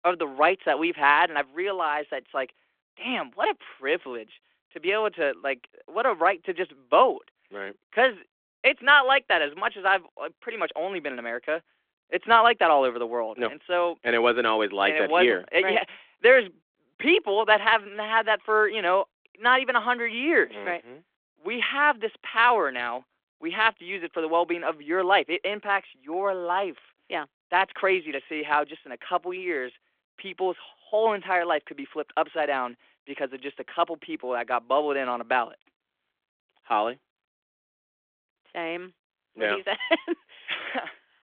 of the rights that we've had, and I've realized that it's like, damn, what a privilege to be able to like what a right to just vote. Right. Cause it's not like that as much as I've pretty much only been in America. It's not like that all over the world. No. And so And it wasn't always like that it here. It, yeah. There's People that haven't had that for you know not even hundred years, mm-hmm. we have this power now. We have to use it for the well-being of your life. It impacts your life. Yeah, that's crazy to see how just in a couple years, people's whole entire life could be flipped upside down because of just a couple people that got bubbled in on a ballot. Holly, same.